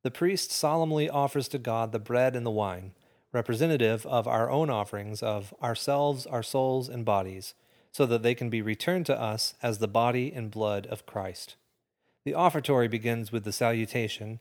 The priest solemnly offers to God the bread and the wine. Representative of our own offerings of ourselves, our souls, and bodies, so that they can be returned to us as the body and blood of Christ. The offertory begins with the salutation